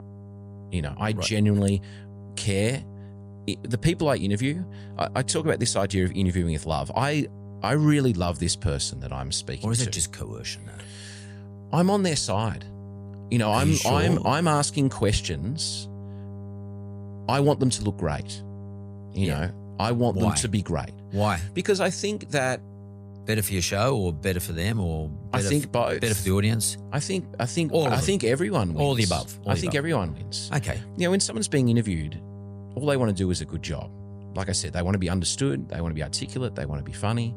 You know, I right. genuinely care. The people I interview, I, I talk about this idea of interviewing with love. I I really love this person that I'm speaking. to. Or is it to. just coercion? Though? I'm on their side, you know. Are I'm am sure? I'm, I'm asking questions. I want them to look great, you yeah. know. I want Why? them to be great. Why? Because I think that better for your show, or better for them, or Better, I think f- both. better for the audience. I think I think, I think all. I of think everyone. All the above. All I the above. think above. everyone wins. Okay. Yeah. You know, when someone's being interviewed. All they want to do is a good job. Like I said, they want to be understood. They want to be articulate. They want to be funny.